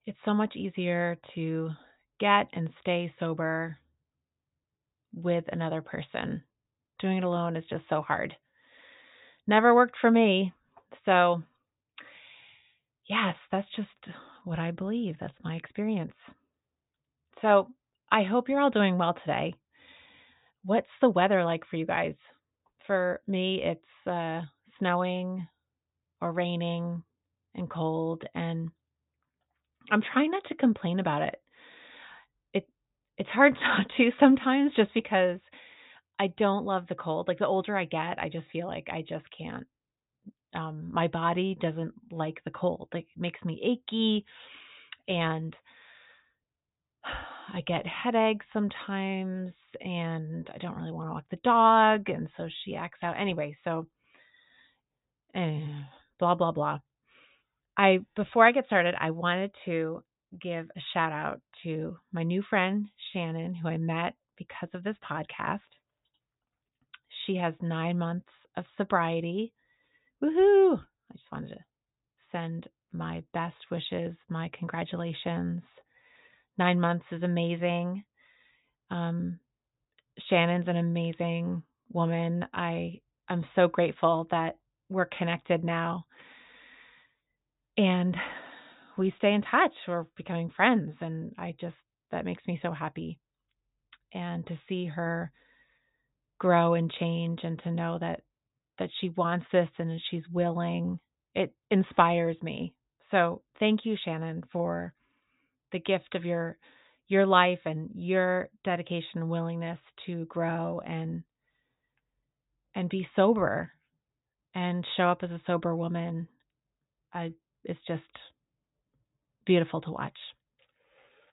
It's so much easier to get and stay sober with another person. Doing it alone is just so hard never worked for me. So, yes, that's just what I believe. That's my experience. So, I hope you're all doing well today. What's the weather like for you guys? For me, it's uh snowing or raining and cold and I'm trying not to complain about it. It it's hard not to sometimes just because I don't love the cold. Like the older I get, I just feel like I just can't. Um, my body doesn't like the cold. Like it makes me achy and I get headaches sometimes and I don't really want to walk the dog. And so she acts out. Anyway, so anyway, blah, blah, blah. I before I get started, I wanted to give a shout out to my new friend Shannon, who I met because of this podcast. She has nine months of sobriety. Woohoo! I just wanted to send my best wishes, my congratulations. Nine months is amazing. Um, Shannon's an amazing woman. I, I'm so grateful that we're connected now and we stay in touch. We're becoming friends. And I just, that makes me so happy. And to see her grow and change and to know that that she wants this and that she's willing it inspires me so thank you shannon for the gift of your your life and your dedication and willingness to grow and and be sober and show up as a sober woman i it's just beautiful to watch